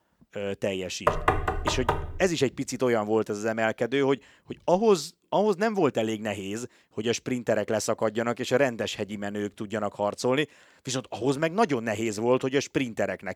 teljesítsd. És hogy ez is egy picit olyan volt ez az emelkedő, hogy, hogy ahhoz ahhoz nem volt elég nehéz, hogy a sprinterek leszakadjanak és a rendes hegyi menők tudjanak harcolni, viszont ahhoz meg nagyon nehéz volt, hogy a